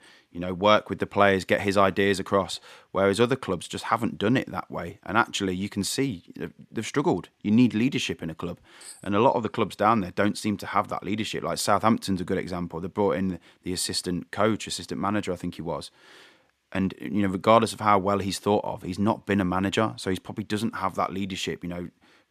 you know work with the players get his ideas across whereas other clubs just haven't done it that way and actually you can see they've struggled you need leadership in a club and a lot of the clubs down there don't seem to have that leadership like Southampton's a good example they brought in the assistant coach assistant manager i think he was and you know regardless of how well he's thought of he's not been a manager so he probably doesn't have that leadership you know